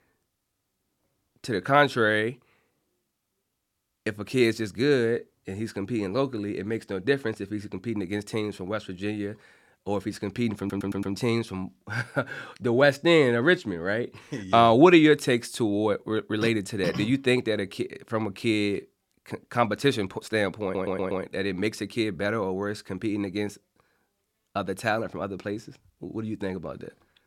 to the contrary if a kid is just good and he's competing locally it makes no difference if he's competing against teams from west virginia or if he's competing from teams from the west end of richmond, right? yeah. uh, what are your takes toward r- related to that? do you think that a kid, from a kid c- competition standpoint that it makes a kid better or worse competing against other talent from other places? what do you think about that?